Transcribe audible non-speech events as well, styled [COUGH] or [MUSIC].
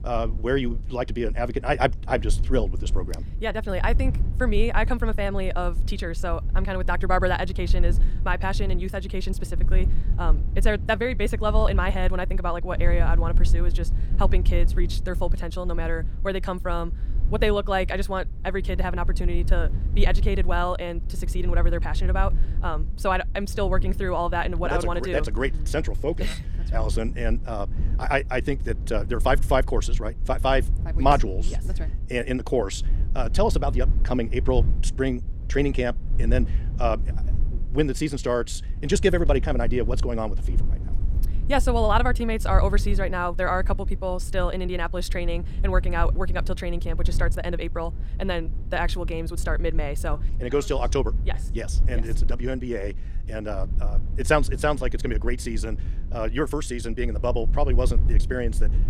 uh, where you would like to be an advocate? I, I I'm just thrilled with this program. Yeah, definitely. I think for me, I come from a family of teachers, so I'm kind of with Dr. Barber that education is my passion and youth education specifically. Um, it's a, that very basic level in my head when I think about like what area I'd want to pursue is just helping kids reach their full potential, no matter where they come from. What they look like. I just want every kid to have an opportunity to be educated well and to succeed in whatever they're passionate about. Um, So I'd, I'm still working through all of that and what well, I would want to do. That's a great mm-hmm. central focus, [LAUGHS] that's right. Allison. And uh, I, I I think that uh, there are five five courses, right? Five five, five weeks. modules. Yes, that's right. in the course, Uh, tell us about the upcoming April spring training camp and then. Uh, when the season starts and just give everybody kind of an idea of what's going on with the fever right now. Yeah. So while a lot of our teammates are overseas right now, there are a couple people still in Indianapolis training and working out, working up till training camp, which just starts the end of April. And then the actual games would start mid May. So. Okay. And it goes um, till October. Yes. Yes. And yes. it's a WNBA. And uh, uh, it sounds, it sounds like it's going to be a great season uh, your first season being in the bubble probably wasn't the experience that